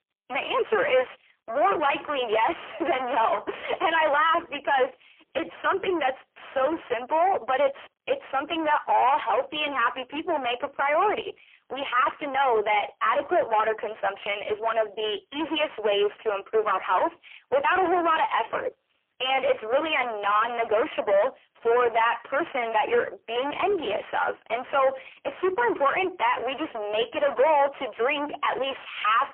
The answer is more likely yes than no. And I laugh because. It's something that's so simple, but it's it's something that all healthy and happy people make a priority. We have to know that adequate water consumption is one of the easiest ways to improve our health without a whole lot of effort. And it's really a non-negotiable for that person that you're being envious of. And so, it's super important that we just make it a goal to drink at least half